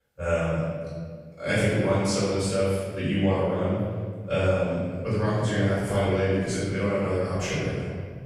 I think, run some of the stuff that you want to run. Um, but the Broncos are going to have to find a way because they don't have another option right now.